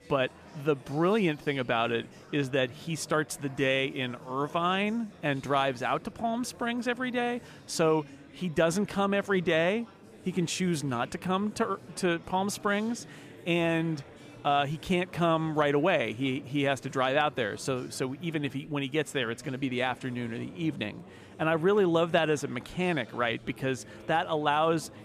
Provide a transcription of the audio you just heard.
But the brilliant thing about it is that he starts the day in Irvine and drives out to Palm Springs every day. So he doesn't come every day; he can choose not to come to to Palm Springs, and. Uh, he can't come right away. He he has to drive out there. So so even if he when he gets there, it's going to be the afternoon or the evening. And I really love that as a mechanic, right? Because that allows